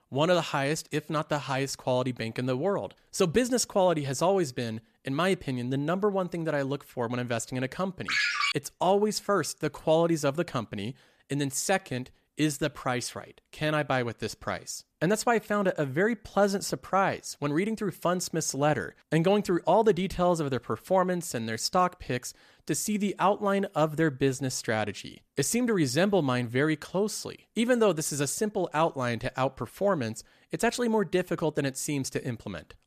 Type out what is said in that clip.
one of the highest, if not the highest quality bank in the world. So, business quality has always been, in my opinion, the number one thing that I look for when investing in a company. It's always first the qualities of the company, and then second, is the price right? Can I buy with this price? And that's why I found it a very pleasant surprise when reading through Fundsmith's letter and going through all the details of their performance and their stock picks to see the outline of their business strategy. It seemed to resemble mine very closely. Even though this is a simple outline to outperformance, it's actually more difficult than it seems to implement.